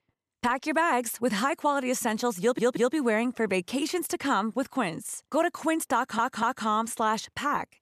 Pack your bags with high-quality essentials you'll be wearing for vacations to come with Quince. Go to quince.com/pack